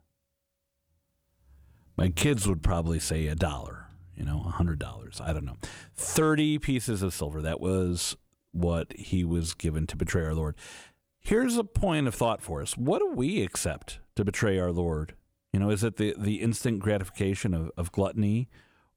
my kids would probably say a dollar you know a hundred dollars i don't know 30 pieces of silver that was what he was given to betray our lord here's a point of thought for us what do we accept to betray our lord you know is it the, the instant gratification of, of gluttony